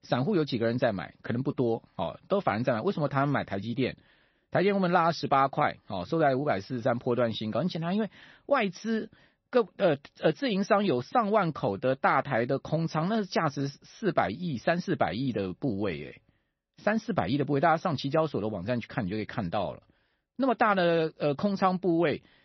散户有几个人在买？可能不多哦，都法人在买。为什么他们买台积电？台积电我们拉十八块，哦，收在五百四十三，破段新高。很简单，因为外资各呃呃自营商有上万口的大台的空仓，那是价值四百亿、三四百亿的部位，哎，三四百亿的部位，大家上期交所的网站去看，你就可以看到了。那么大的呃空仓部位。